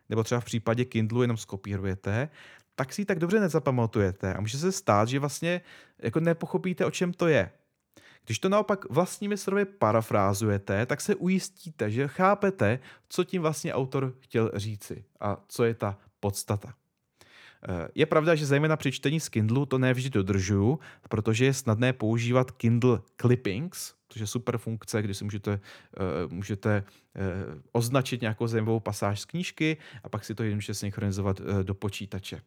nebo třeba v případě Kindlu jenom skopírujete, tak si ji tak dobře nezapamatujete a může se stát, že vlastně jako nepochopíte, o čem to je. Když to naopak vlastními slovy parafrázujete, tak se ujistíte, že chápete, co tím vlastně autor chtěl říci a co je ta podstata. Je pravda, že zejména při čtení z Kindlu to nevždy dodržuju, protože je snadné používat Kindle Clippings, což je super funkce, kdy si můžete, můžete označit nějakou zajímavou pasáž z knížky a pak si to jednoduše synchronizovat do počítače.